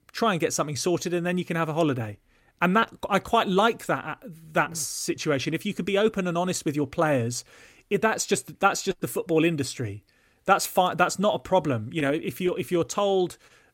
try and get something sorted and then you can have a holiday and that I quite like that that yeah. situation if you could be open and honest with your players it, that's just that's just the football industry that's fine, that's not a problem you know if you if you're told